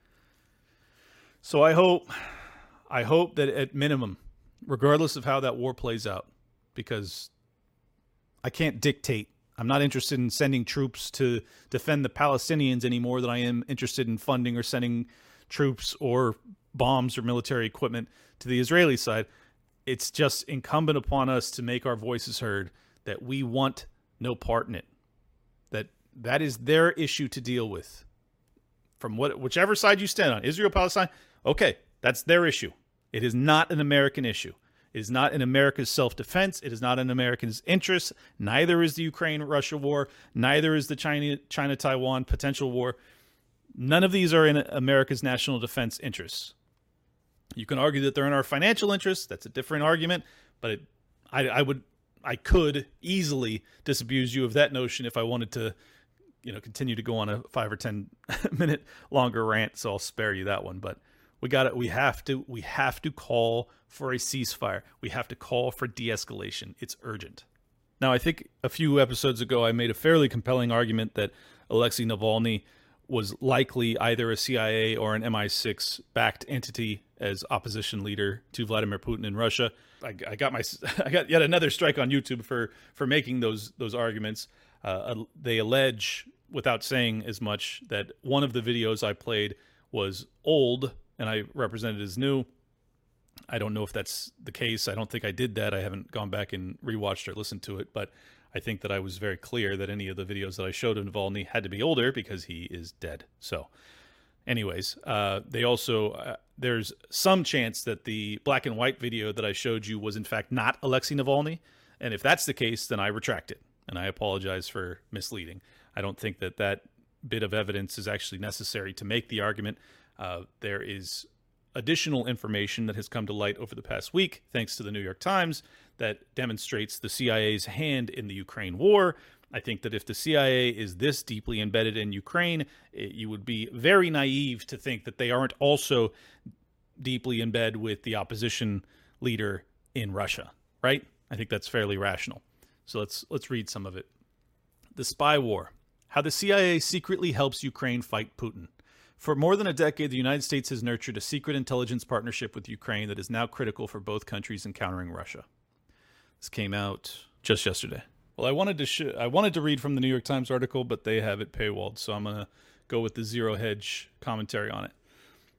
So I hope, I hope that at minimum, regardless of how that war plays out, because I can't dictate. I'm not interested in sending troops to defend the Palestinians any more than I am interested in funding or sending troops or bombs or military equipment to the Israeli side. It's just incumbent upon us to make our voices heard that we want no part in it. That that is their issue to deal with. From what whichever side you stand on, Israel Palestine, okay, that's their issue. It is not an American issue. It is not in America's self-defense. It is not in America's interests. Neither is the Ukraine-Russia war. Neither is the China-China-Taiwan potential war. None of these are in America's national defense interests. You can argue that they're in our financial interests. That's a different argument. But it, I, I would, I could easily disabuse you of that notion if I wanted to. You know, continue to go on a five or ten minute longer rant. So I'll spare you that one. But. We got it. We have to. We have to call for a ceasefire. We have to call for de-escalation. It's urgent. Now, I think a few episodes ago, I made a fairly compelling argument that Alexei Navalny was likely either a CIA or an MI6-backed entity as opposition leader to Vladimir Putin in Russia. I, I got my. I got yet another strike on YouTube for, for making those those arguments. Uh, they allege, without saying as much, that one of the videos I played was old. And I represented as new. I don't know if that's the case. I don't think I did that. I haven't gone back and rewatched or listened to it, but I think that I was very clear that any of the videos that I showed of Navalny had to be older because he is dead. So, anyways, uh, they also, uh, there's some chance that the black and white video that I showed you was, in fact, not Alexei Navalny. And if that's the case, then I retract it. And I apologize for misleading. I don't think that that bit of evidence is actually necessary to make the argument. Uh, there is additional information that has come to light over the past week thanks to the New York Times that demonstrates the CIA's hand in the Ukraine war I think that if the CIA is this deeply embedded in Ukraine it, you would be very naive to think that they aren't also deeply in bed with the opposition leader in Russia right I think that's fairly rational so let's let's read some of it the spy war how the CIA secretly helps Ukraine fight Putin for more than a decade, the United States has nurtured a secret intelligence partnership with Ukraine that is now critical for both countries encountering Russia. This came out just yesterday well i wanted to sh- I wanted to read from the New York Times article, but they have it paywalled, so i'm going to go with the zero hedge commentary on it